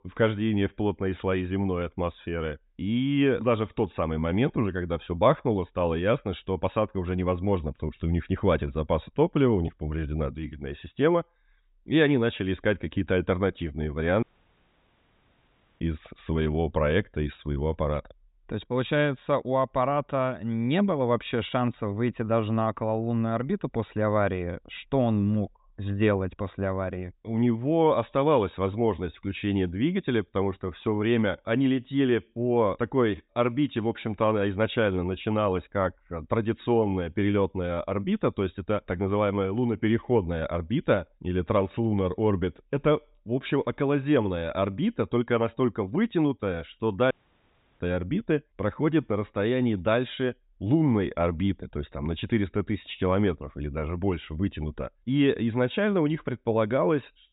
вхождения в плотные слои земной атмосферы. И даже в тот самый момент уже когда все бахнуло, стало ясно, что посадка уже невозможна, потому что у них не хватит запаса топлива, у них повреждена двигательная система. И они начали искать какие-то альтернативные варианты из своего проекта, из своего аппарата. То есть, получается, у аппарата не было вообще шансов выйти даже на окололунную орбиту после аварии? Что он мог сделать после аварии? У него оставалась возможность включения двигателя, потому что все время они летели по такой орбите. В общем-то, она изначально начиналась как традиционная перелетная орбита, то есть это так называемая лунопереходная орбита или транслунар орбит. Это, в общем, околоземная орбита, только настолько вытянутая, что дальняя этой орбиты проходит на расстоянии дальше лунной орбиты, то есть там на 400 тысяч километров или даже больше вытянуто. И изначально у них предполагалось,